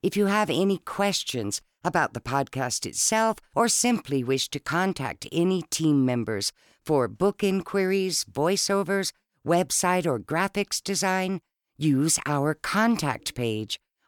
If you have any questions about the podcast itself or simply wish to contact any team members for book inquiries, voiceovers, Website or graphics design? Use our contact page,